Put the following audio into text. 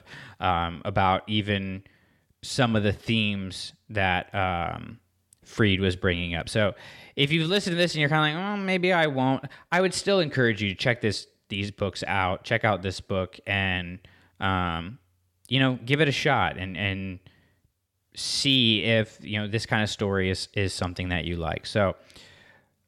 um, about even some of the themes that. Um, freed was bringing up so if you've listened to this and you're kind of like oh maybe I won't I would still encourage you to check this these books out check out this book and um, you know give it a shot and and see if you know this kind of story is is something that you like so